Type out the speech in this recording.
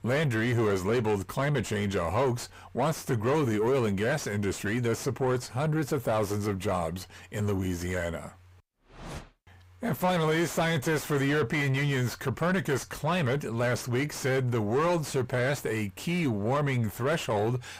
Landry, who has labeled climate change a hoax, wants to grow the oil and gas industry that supports hundreds of thousands of jobs in Louisiana. And finally, scientists for the European Union's Copernicus Climate last week said the world surpassed a key warming threshold